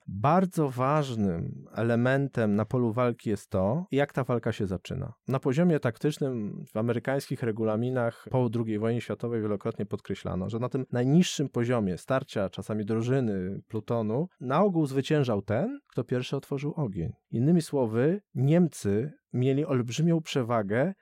Bardzo ważnym elementem na polu walki jest to, jak ta walka się zaczyna. Na poziomie taktycznym w amerykańskich regulaminach po II wojnie światowej wielokrotnie podkreślano, że na tym najniższym poziomie starcia czasami drużyny plutonu na ogół zwyciężał ten, kto pierwszy otworzył ogień. Innymi słowy, Niemcy mieli olbrzymią przewagę